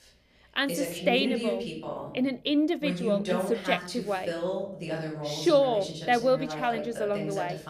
and sustainable. In an individual and subjective way. Sure, there will be challenges along the way,